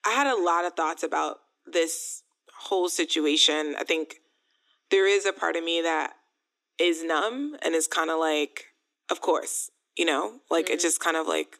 I had a lot of thoughts about this whole situation. I think there is a part of me that is numb and is kind of like, of course, you know? Like mm-hmm. it just kind of like